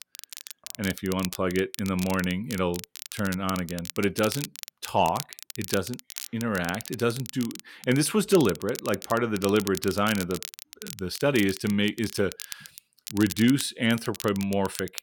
and if you unplug it in the morning it'll turn on again but it doesn't talk it doesn't interact it doesn't do and this was deliberate like part of the deliberate design of the the study is to make is to reduce anthropomorphic